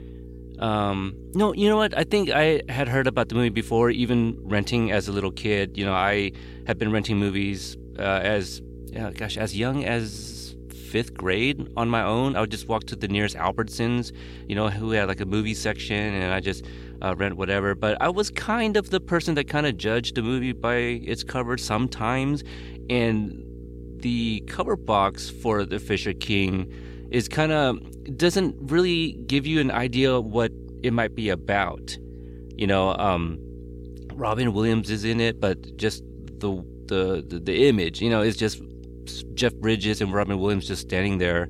um, No, you know what? I think I had heard about the movie before, even renting as a little kid. You know, I had been renting movies. Uh, as uh, gosh, as young as fifth grade, on my own, I would just walk to the nearest Albertsons, you know, who had like a movie section, and I just uh, rent whatever. But I was kind of the person that kind of judged the movie by its cover sometimes. And the cover box for The Fisher King is kind of doesn't really give you an idea of what it might be about. You know, um, Robin Williams is in it, but just the the, the, the image you know it's just jeff bridges and robin williams just standing there